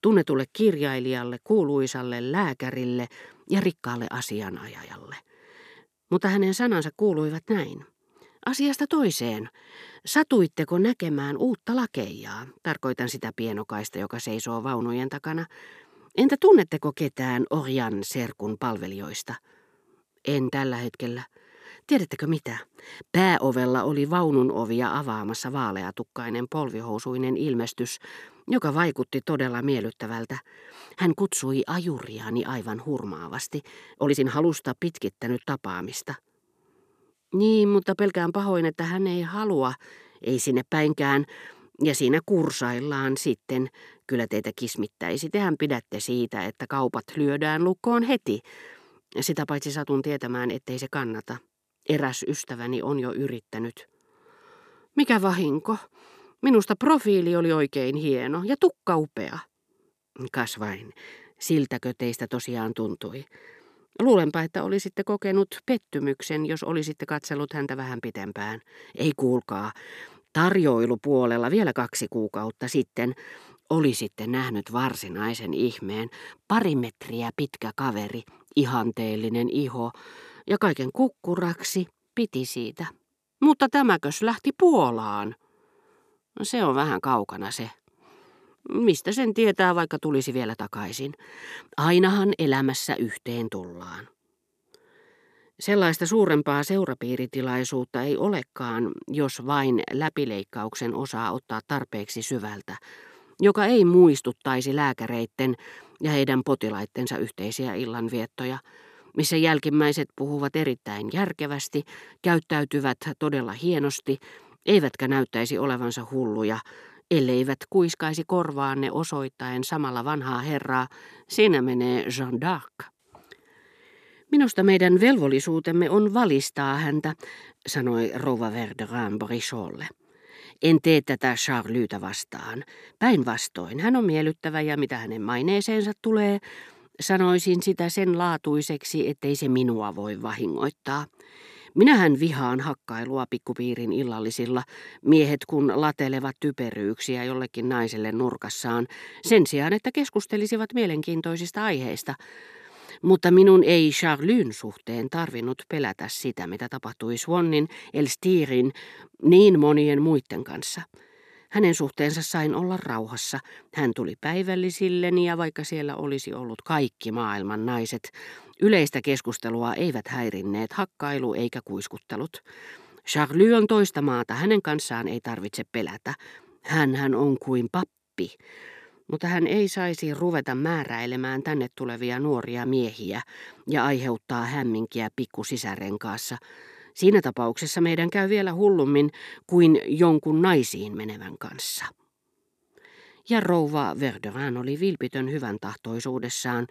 tunnetulle kirjailijalle, kuuluisalle lääkärille ja rikkaalle asianajajalle. Mutta hänen sanansa kuuluivat näin. Asiasta toiseen. Satuitteko näkemään uutta lakeijaa? Tarkoitan sitä pienokaista, joka seisoo vaunujen takana. Entä tunnetteko ketään Orjan serkun palvelijoista? En tällä hetkellä. Tiedättekö mitä? Pääovella oli vaunun ovia avaamassa vaaleatukkainen polvihousuinen ilmestys, joka vaikutti todella miellyttävältä. Hän kutsui ajuriani aivan hurmaavasti. Olisin halusta pitkittänyt tapaamista. Niin, mutta pelkään pahoin, että hän ei halua. Ei sinne päinkään. Ja siinä kursaillaan sitten. Kyllä teitä kismittäisi. Tehän pidätte siitä, että kaupat lyödään lukkoon heti. Sitä paitsi satun tietämään, ettei se kannata. Eräs ystäväni on jo yrittänyt. Mikä vahinko? Minusta profiili oli oikein hieno ja tukka upea. Kasvain. Siltäkö teistä tosiaan tuntui? Luulenpa, että olisitte kokenut pettymyksen, jos olisitte katsellut häntä vähän pitempään. Ei kuulkaa. Tarjoilupuolella vielä kaksi kuukautta sitten olisitte nähnyt varsinaisen ihmeen. Pari metriä pitkä kaveri, ihanteellinen iho ja kaiken kukkuraksi piti siitä. Mutta tämäkös lähti Puolaan? Se on vähän kaukana se, Mistä sen tietää, vaikka tulisi vielä takaisin? Ainahan elämässä yhteen tullaan. Sellaista suurempaa seurapiiritilaisuutta ei olekaan, jos vain läpileikkauksen osaa ottaa tarpeeksi syvältä, joka ei muistuttaisi lääkäreitten ja heidän potilaittensa yhteisiä illanviettoja, missä jälkimmäiset puhuvat erittäin järkevästi, käyttäytyvät todella hienosti, eivätkä näyttäisi olevansa hulluja elleivät kuiskaisi korvaanne osoittaen samalla vanhaa herraa, siinä menee Jean d'Arc. Minusta meidän velvollisuutemme on valistaa häntä, sanoi rouva Verderin Bricholle. En tee tätä Charlytä vastaan. Päinvastoin hän on miellyttävä ja mitä hänen maineeseensa tulee, sanoisin sitä sen laatuiseksi, ettei se minua voi vahingoittaa. Minähän vihaan hakkailua pikkupiirin illallisilla miehet, kun latelevat typeryyksiä jollekin naiselle nurkassaan, sen sijaan, että keskustelisivat mielenkiintoisista aiheista. Mutta minun ei Charlyn suhteen tarvinnut pelätä sitä, mitä tapahtui Swanin, Elstirin, niin monien muiden kanssa. Hänen suhteensa sain olla rauhassa. Hän tuli päivällisilleni ja vaikka siellä olisi ollut kaikki maailman naiset, yleistä keskustelua eivät häirinneet hakkailu eikä kuiskuttelut. Charly on toista maata, hänen kanssaan ei tarvitse pelätä. Hänhän on kuin pappi. Mutta hän ei saisi ruveta määräilemään tänne tulevia nuoria miehiä ja aiheuttaa hämminkiä pikkusisärenkaassa. Siinä tapauksessa meidän käy vielä hullummin kuin jonkun naisiin menevän kanssa. Ja rouva Verderin oli vilpitön hyvän tahtoisuudessaan